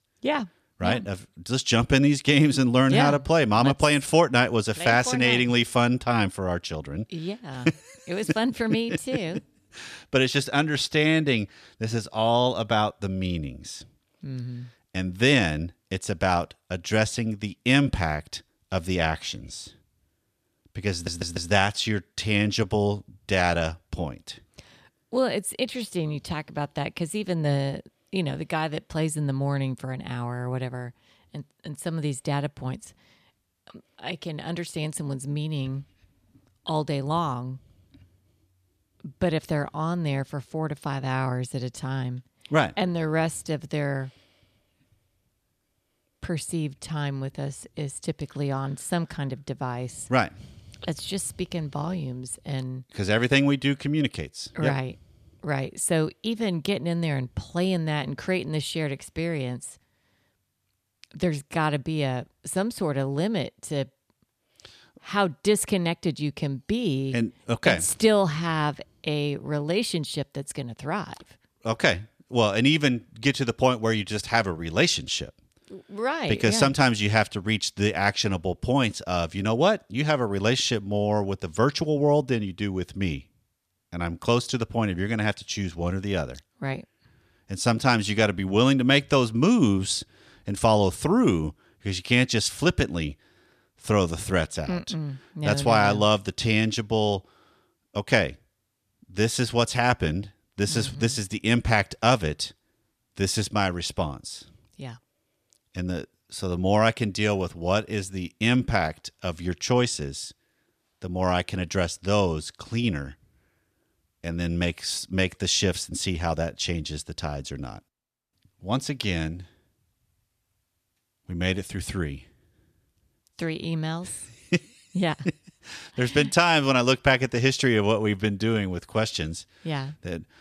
Yeah. Right? Of yeah. just jump in these games and learn yeah. how to play. Mama Let's playing Fortnite was a fascinatingly Fortnite. fun time for our children. Yeah. It was fun for me too. But it's just understanding this is all about the meanings. Mm-hmm. And then it's about addressing the impact of the actions because that's your tangible data point well it's interesting you talk about that because even the you know the guy that plays in the morning for an hour or whatever and, and some of these data points i can understand someone's meaning all day long but if they're on there for four to five hours at a time right and the rest of their perceived time with us is typically on some kind of device. Right. It's just speaking volumes and cuz everything we do communicates. Yep. Right. Right. So even getting in there and playing that and creating this shared experience there's got to be a some sort of limit to how disconnected you can be and, okay. and still have a relationship that's going to thrive. Okay. Well, and even get to the point where you just have a relationship Right. Because yeah. sometimes you have to reach the actionable points of, you know what? You have a relationship more with the virtual world than you do with me. And I'm close to the point of you're going to have to choose one or the other. Right. And sometimes you got to be willing to make those moves and follow through because you can't just flippantly throw the threats out. Yeah, That's yeah, why yeah. I love the tangible. Okay. This is what's happened. This mm-hmm. is this is the impact of it. This is my response. Yeah and the, so the more i can deal with what is the impact of your choices the more i can address those cleaner and then make, make the shifts and see how that changes the tides or not once again we made it through three three emails yeah there's been times when i look back at the history of what we've been doing with questions yeah that